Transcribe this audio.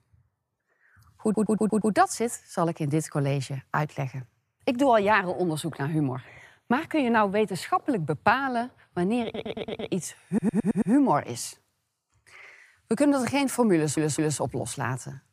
Hoe dat zit, zal ik in dit college uitleggen. Ik doe al jaren onderzoek naar humor. Maar kun je nou wetenschappelijk bepalen wanneer iets humor is? We kunnen er geen formules op loslaten,